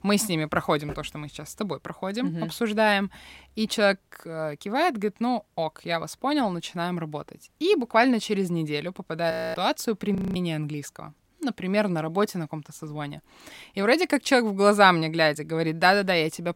Мы с ними проходим то, что мы сейчас с тобой проходим, mm-hmm. обсуждаем. И человек кивает, говорит, ну, ок, я вас понял, начинаем работать. И буквально через неделю попадает ситуацию применения английского например, на работе, на каком-то созвоне. И вроде как человек в глаза мне глядя, говорит, да-да-да, я тебя